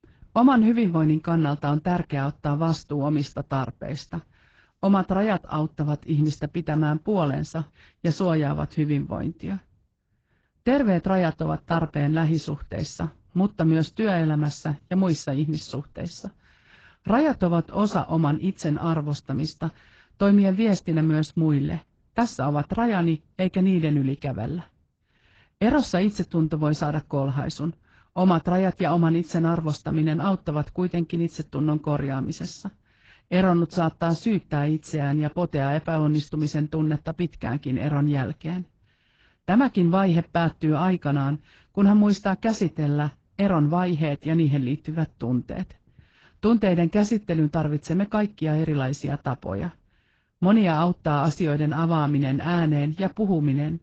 Oman hyvinvoinnin kannalta on tärkeää ottaa vastuu omista tarpeista. Omat rajat auttavat ihmistä pitämään puolensa ja suojaavat hyvinvointia. Terveet rajat ovat tarpeen lähisuhteissa, mutta myös työelämässä ja muissa ihmissuhteissa. Rajat ovat osa oman itsen arvostamista, toimien viestinä myös muille. Tässä ovat rajani, eikä niiden yli Erossa itsetunto voi saada kolhaisun. Omat rajat ja oman itsen arvostaminen auttavat kuitenkin itsetunnon korjaamisessa. Eronnut saattaa syyttää itseään ja potea epäonnistumisen tunnetta pitkäänkin eron jälkeen. Tämäkin vaihe päättyy aikanaan, kunhan muistaa käsitellä eron vaiheet ja niihin liittyvät tunteet. Tunteiden käsittelyyn tarvitsemme kaikkia erilaisia tapoja. Monia auttaa asioiden avaaminen ääneen ja puhuminen